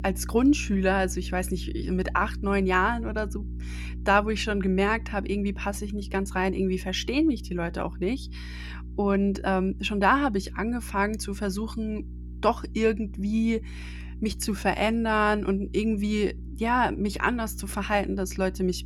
als Grundschüler, also ich weiß nicht mit acht, neun Jahren oder so, da wo ich schon gemerkt habe, irgendwie passe ich nicht ganz rein. Irgendwie verstehen mich die Leute auch nicht. Und ähm, schon da habe ich angefangen zu versuchen, doch irgendwie mich zu verändern und irgendwie, ja, mich anders zu verhalten, dass Leute mich